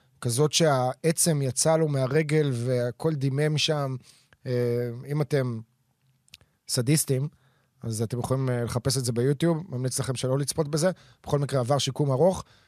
אם אתם סדיסטים, אז אתם יכולים לחפש את זה ביוטיוב, ממליץ לכם שלא לצפות בזה. בכל מקרה, עבר שיקום ארוך,